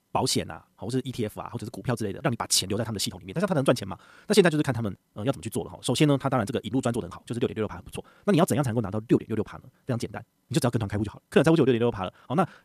保险呐，好，或者是 ETF 啊，或者是股票之类的，让你把钱留在他们的系统里面。但是他能赚钱吗？那现在就是看他们，嗯、呃，要怎么去做了哈。首先呢，他当然这个引入专做的很好，就是六点六六趴很不错。那你要怎样才能够拿到六点六六趴呢？非常简单，你就只要跟团开户就好了，可能在户就有六点六六趴了。好，那